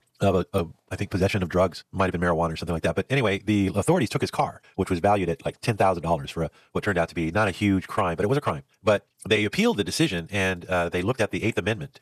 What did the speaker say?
of, a, a, I think, possession of drugs, might have been marijuana or something like that. But anyway, the authorities took his car, which was valued at like $10,000 for a, what turned out to be not a huge crime, but it was a crime. But they appealed the decision and uh, they looked at the Eighth Amendment.